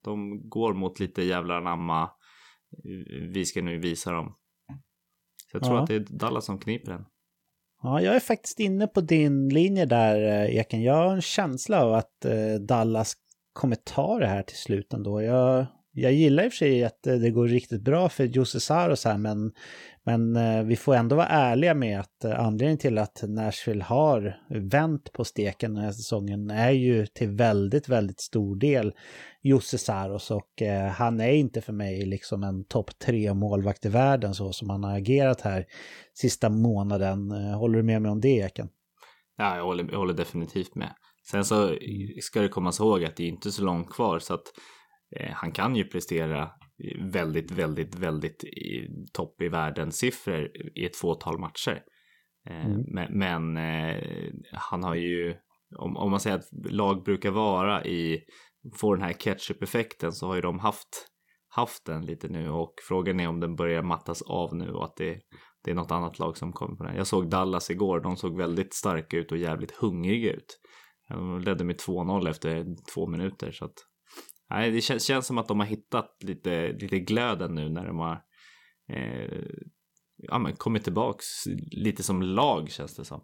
De går mot lite jävla namma. Vi ska nu visa dem. Så jag ja. tror att det är Dallas som kniper den. Ja, Jag är faktiskt inne på din linje där, Eken. Jag har en känsla av att Dallas kommer ta det här till slut ändå. Jag jag gillar i och för sig att det går riktigt bra för Jose Saros här, men, men vi får ändå vara ärliga med att anledningen till att Nashville har vänt på steken den här säsongen är ju till väldigt, väldigt stor del Jose Saros och han är inte för mig liksom en topp tre målvakt i världen så som han har agerat här sista månaden. Håller du med mig om det, Eken? Ja, jag håller, jag håller definitivt med. Sen så ska det komma ihåg att det är inte så långt kvar, så att han kan ju prestera väldigt, väldigt, väldigt topp i världen siffror i ett fåtal matcher. Mm. Men, men han har ju, om, om man säger att lag brukar vara i, få den här catch-up-effekten så har ju de haft, haft den lite nu och frågan är om den börjar mattas av nu och att det, det är något annat lag som kommer på den. Jag såg Dallas igår, de såg väldigt starka ut och jävligt hungriga ut. De ledde med 2-0 efter två minuter. så att... Det känns som att de har hittat lite, lite glöden nu när de har eh, kommit tillbaka lite som lag. känns det som.